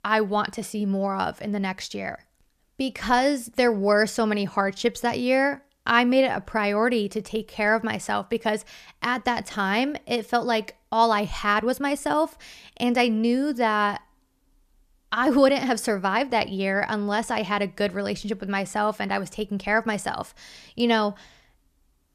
I want to see more of in the next year. Because there were so many hardships that year, I made it a priority to take care of myself because at that time, it felt like all I had was myself. And I knew that. I wouldn't have survived that year unless I had a good relationship with myself and I was taking care of myself. You know,